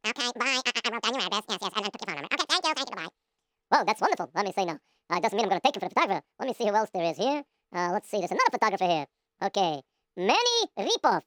okay bye i I, I wrote down your address yes yes and i took your phone number okay thank you thank you goodbye well that's wonderful let me see no. Uh, it doesn't mean I'm going to take him for the photographer. Let me see who else there is here. Uh, let's see, there's another photographer here. Okay. Manny Ripoff. Uh,